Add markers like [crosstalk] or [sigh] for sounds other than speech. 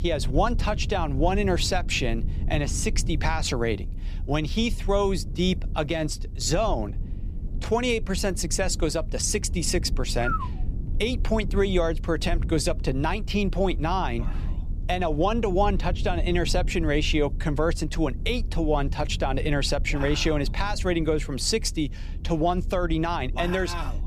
He has one touchdown, one interception, and a 60 passer rating. When he throws deep against zone, 28% success goes up to 66%. [laughs] 8.3 yards per attempt goes up to 19.9. Wow. And a one-to-one touchdown interception ratio converts into an eight-to-one touchdown to interception wow. ratio, and his pass rating goes from sixty to one thirty-nine. Wow. And there's